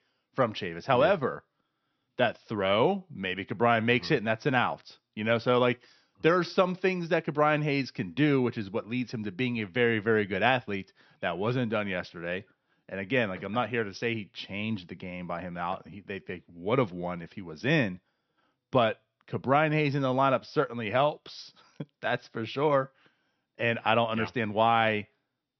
from Chavis. however yeah. that throw maybe Cabrian makes hmm. it and that's an out. you know so like there are some things that Cabrian Hayes can do, which is what leads him to being a very very good athlete that wasn't done yesterday. And again, like I'm not here to say he changed the game by him out. He, they they would have won if he was in. But Cabrian Hayes in the lineup certainly helps. That's for sure. And I don't understand yeah. why